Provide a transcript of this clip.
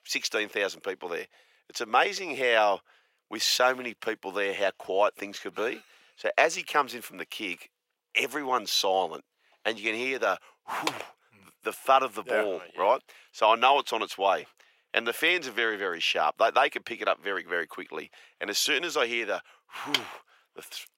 sixteen thousand people there. It's amazing how with so many people there, how quiet things could be. So as he comes in from the kick, everyone's silent and you can hear the whoop, the thud of the Definitely ball right, yeah. right so i know it's on its way and the fans are very very sharp they they can pick it up very very quickly and as soon as i hear the whew, the,